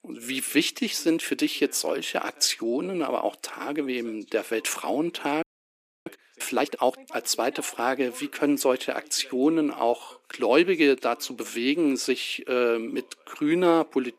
Und wie wichtig sind für dich jetzt solche Aktionen, aber auch Tage wie eben der Weltfrauentag, vielleicht auch als zweite Frage, wie können solche Aktionen auch Gläubige dazu bewegen, sich äh, mit grüner